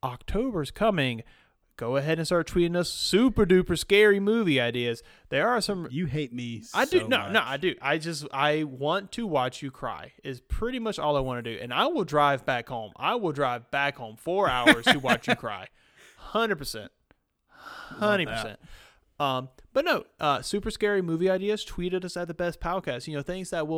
October's coming. Go ahead and start tweeting us super duper scary movie ideas. There are some You hate me. I do so no much. no I do. I just I want to watch you cry is pretty much all I want to do and I will drive back home. I will drive back home 4 hours to watch you cry. 100%. 100%. Um, but no, uh, super scary movie ideas. Tweeted us at the best podcast. You know things that